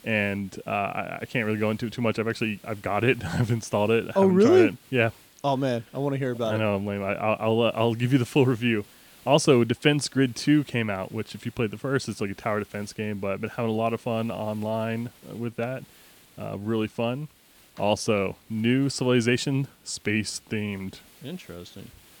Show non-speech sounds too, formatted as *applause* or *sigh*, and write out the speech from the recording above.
and uh, I, I can't really go into it too much i've actually i've got it *laughs* i've installed it I oh really it. yeah oh man i want to hear about it i know it. i'm lame I, I'll, I'll, uh, I'll give you the full review also defense grid 2 came out which if you played the first it's like a tower defense game but i've been having a lot of fun online with that uh, really fun also new civilization space themed interesting